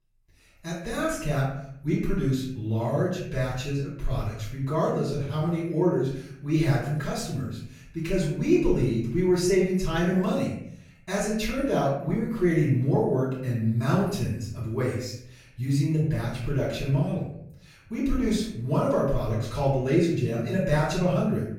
at fastcap we produce large batches of products regardless of how many orders we had from customers because we believed we were saving time and money. as it turned out we were creating more work and mountains of waste using the batch production model we produce one of our products called the laser jam in a batch of 100.